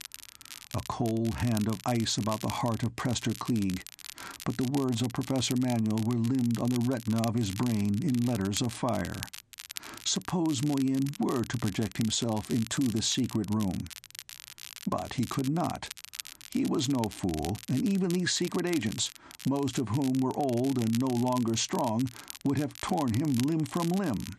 A cold hand of ice about the heart of Prester Cleeg, but the words of Professor Manuel were limned on the retina of his brain in letters of fire. Suppose Moyen were to project himself into the secret room. But he could not. He was no fool, and even these secret agents, most of whom were old and no longer strong, would have torn him limb from limb.